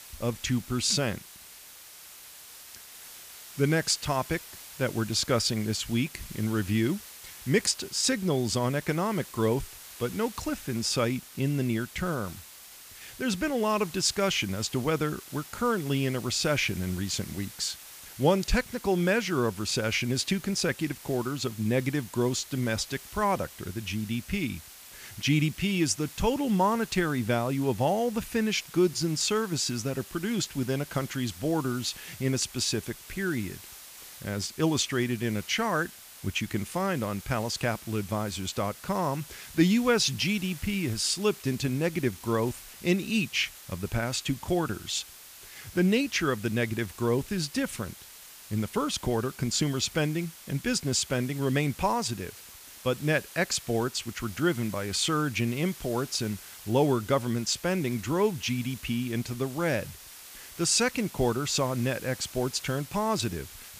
of 2%. The next topic that we're discussing this week in review mixed signals on economic growth, but no cliff in sight in the near term. There's been a lot of discussion as to whether we're currently in a recession in recent weeks. One technical measure of recession is two consecutive quarters of negative gross domestic product, or the GDP. GDP is the total monetary value of all the finished goods and services that are produced within a country's borders in a specific period. As illustrated in a chart, which you can find on palacecapitaladvisors.com, the U.S. GDP has slipped into negative growth in each of the past two quarters. The nature of the negative growth is different. In the first quarter, consumer spending and business spending remained positive, but net exports which were driven by a surge in imports and lower government spending drove GDP into the red. The second quarter saw net exports turn positive,